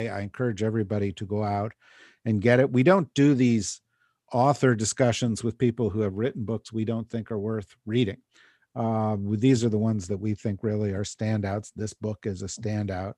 i encourage everybody to go out and get it. We don't do these author discussions with people who have written books we don't think are worth reading. Um, these are the ones that we think really are standouts. This book is a standout.